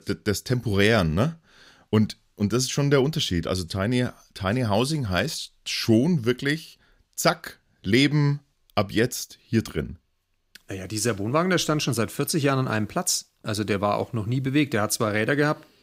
des, des Temporären. Ne? Und, und das ist schon der Unterschied. Also Tiny, Tiny Housing heißt schon wirklich, zack, Leben ab jetzt hier drin ja, dieser Wohnwagen, der stand schon seit 40 Jahren an einem Platz. Also, der war auch noch nie bewegt. Der hat zwar Räder gehabt,